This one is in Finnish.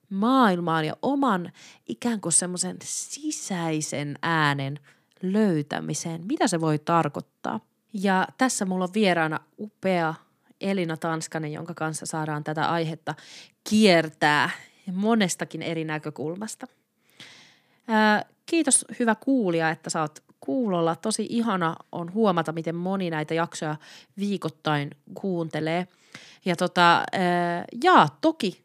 maailmaan ja oman ikään kuin semmoisen sisäisen äänen löytämiseen, mitä se voi tarkoittaa. Ja tässä mulla on vieraana upea Elina Tanskanen, jonka kanssa saadaan tätä aihetta kiertää monestakin eri näkökulmasta. Ö, kiitos hyvä kuulija, että saat kuulolla. Tosi ihana on huomata, miten moni näitä jaksoja viikoittain kuuntelee. Ja tota, ää, jaa, toki